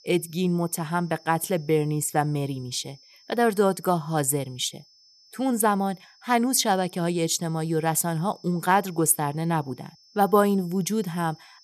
ادگین متهم به قتل برنیس و مری میشه و در دادگاه حاضر میشه. تو اون زمان هنوز شبکه های اجتماعی و رسانه اونقدر گسترده نبودن. و با این وجود هم